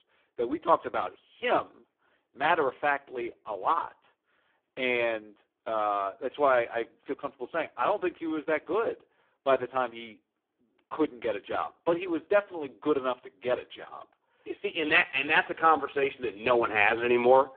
that we talked about him, matter of factly, a lot, and uh, that's why I feel comfortable saying I don't think he was that good by the time he couldn't get a job. But he was definitely good enough to get a job. You see, in that, and that's a conversation that no one has anymore